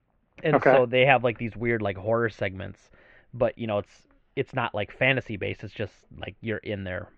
And okay. so they have like these weird like horror segments but you know it's it's not like fantasy based it's just like you're in their